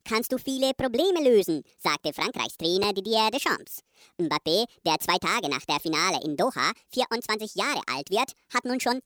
kannst du viele Probleme lösen, sagte Frankreichs Trainer Didier Deschamps. Mbappé, der zwei Tage nach der Finale in Doha 24 Jahre alt wird, hat nun schon